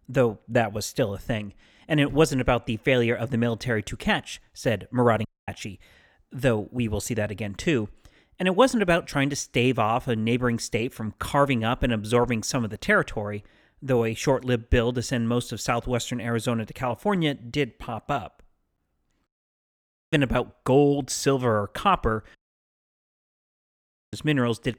though that was still a thing and it wasn't about the failure of the military to catch said marauding apache though we will see that again too and it wasn't about trying to stave off a neighboring state from carving up and absorbing some of the territory though a short-lived bill to send most of southwestern arizona to california did pop up even about gold silver or copper precious minerals did